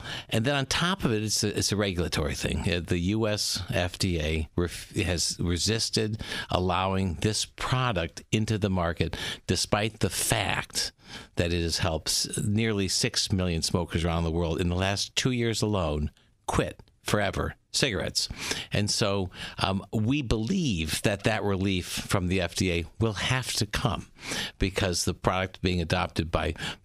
And then on top of it, it's a, it's a regulatory thing. The US FDA ref- has resisted allowing this product into the market, despite the fact that it has helped nearly 6 million smokers around the world in the last two years alone quit forever. Cigarettes. And so um, we believe that that relief from the FDA will have to come because the product being adopted by